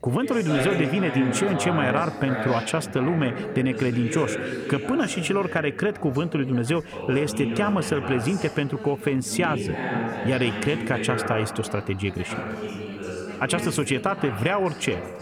Cuvântul lui Dumnezeu devine din ce în ce mai rar pentru această lume de necredincioși, că până și celor care cred cuvântul lui Dumnezeu le este teamă să-l prezinte pentru că ofensează, iar ei cred că aceasta este o strategie greșită. Această societate vrea orice,